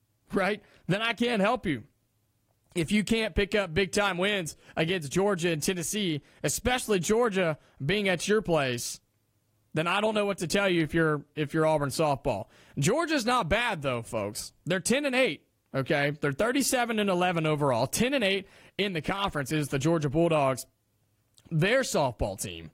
Right? Then I can't help you if you can't pick up big time wins against Georgia and Tennessee, especially Georgia being at your place, then I don't know what to tell you if you're if you're Auburn softball. Georgia's not bad though, folks. They're 10 and 8, okay? They're 37 and 11 overall. 10 and 8 in the conference is the Georgia Bulldogs their softball team.